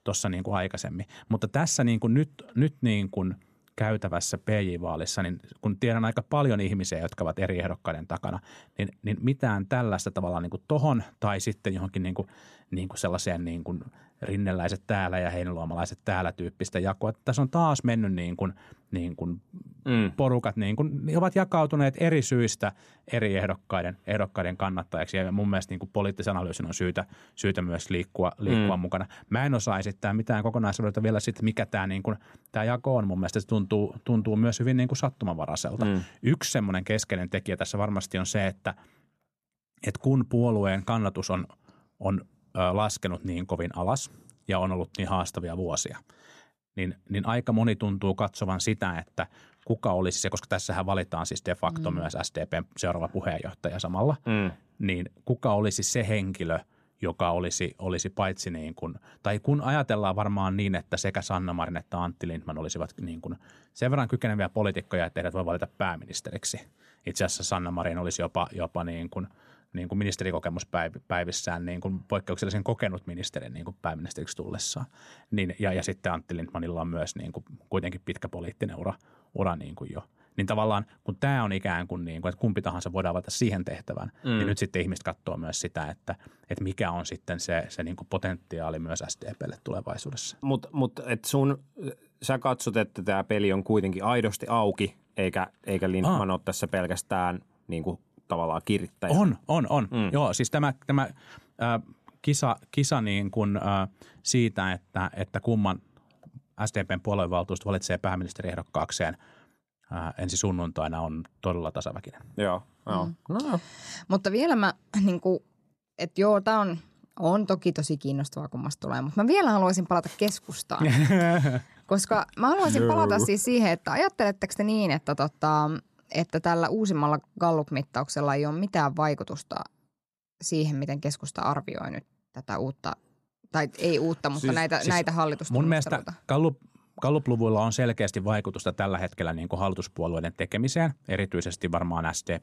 tuossa niin aikaisemmin. Mutta tässä niin kuin nyt, nyt niin kuin käytävässä PJ-vaalissa, niin kun tiedän aika paljon ihmisiä, jotka ovat eri ehdokkaiden takana, niin, niin mitään tällaista tavallaan niin kuin tohon tai sitten johonkin niin kuin niin kuin, niin kuin rinneläiset täällä ja heinäluomalaiset täällä tyyppistä jakoa. Että tässä on taas mennyt niin kuin, niin kuin mm. porukat, niin kuin, ne ovat jakautuneet eri syistä eri ehdokkaiden, ehdokkaiden kannattajaksi. Ja mun mielestä niin kuin poliittisen analyysin on syytä, syytä myös liikkua, liikkua mm. mukana. Mä en osaa mitään kokonaisuutta vielä sitten, mikä tämä, niin tämä jako on. Mun mielestä se tuntuu, tuntuu, myös hyvin niin kuin sattumanvaraiselta. Mm. Yksi keskeinen tekijä tässä varmasti on se, että, että kun puolueen kannatus on, on laskenut niin kovin alas ja on ollut niin haastavia vuosia, niin, niin aika moni tuntuu katsovan sitä, että kuka olisi se, koska tässähän valitaan siis de facto mm. myös SDPn seuraava puheenjohtaja samalla, mm. niin kuka olisi se henkilö, joka olisi, olisi paitsi niin kuin, tai kun ajatellaan varmaan niin, että sekä Sanna Marin että Antti Lindman olisivat niin kuin sen verran kykeneviä poliitikkoja, että heidät voi valita pääministeriksi. Itse asiassa Sanna Marin olisi jopa, jopa niin kuin ministerikokemuspäivissään niin ministerikokemus päiv- päivissään, niin kuin poikkeuksellisen kokenut ministerin niin pääministeriksi tullessaan. Niin, ja, ja, sitten Antti Lindmanilla on myös niin kuin kuitenkin pitkä poliittinen ura, ura niin kuin jo. Niin tavallaan, kun tämä on ikään kuin, niin kuin että kumpi tahansa voidaan siihen tehtävään, mm. niin nyt sitten ihmiset katsoo myös sitä, että, että mikä on sitten se, se niin potentiaali myös SDPlle tulevaisuudessa. Mutta mut, mut et sun, sä katsot, että tämä peli on kuitenkin aidosti auki, eikä, eikä Lindman ah. ole tässä pelkästään niin tavallaan kirittäjä. On, on, on. Mm. Joo, siis tämä, tämä äh, kisa, kisa niin kuin, äh, siitä, että, että kumman SDPn puoluevaltuusto valitsee pääministeri ehdokkaakseen äh, ensi sunnuntaina on todella tasaväkinen. Joo, ja, mm. no, joo. Mutta vielä mä, niin että joo, tämä on, on toki tosi kiinnostavaa, kummasta tulee, mutta mä vielä haluaisin palata keskustaan, koska mä haluaisin palata siis siihen, että ajattelettekö te niin, että tota että tällä uusimmalla Gallup-mittauksella ei ole mitään vaikutusta siihen, miten keskusta arvioi nyt tätä uutta, tai ei uutta, mutta siis, näitä, siis näitä hallitusta? Mun mielestä gallup on selkeästi vaikutusta tällä hetkellä niin kuin hallituspuolueiden tekemiseen, erityisesti varmaan